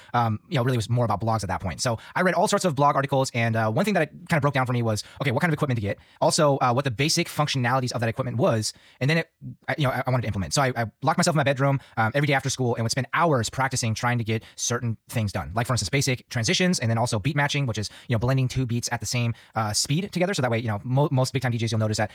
you know, really it was more about blogs at that point. So I read all sorts of blog articles. And uh, one thing that I kind of broke down for me was okay, what kind of equipment to get? also uh, what the basic functionalities of that equipment was and then it I, you know I, I wanted to implement so i, I locked myself in my bedroom um, every day after school and would spend hours practicing trying to get certain Things done, like for instance, basic transitions and then also beat matching, which is you know, blending two beats at the same uh, speed together. So that way, you know, mo- most big time DJs you'll notice that